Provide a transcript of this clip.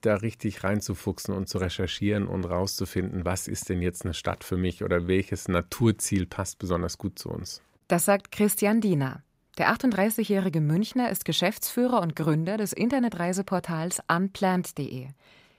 da richtig reinzufuchsen und zu recherchieren und rauszufinden, was ist denn jetzt eine Stadt für mich oder welches Naturziel passt besonders gut zu uns. Das sagt Christian Diener. Der 38-jährige Münchner ist Geschäftsführer und Gründer des Internetreiseportals unplant.de.